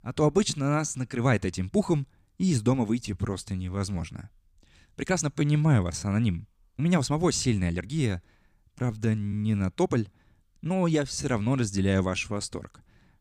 А то обычно нас накрывает этим пухом и из дома выйти просто невозможно. Прекрасно понимаю вас, аноним. У меня у самого сильная аллергия, правда не на тополь, но я все равно разделяю ваш восторг.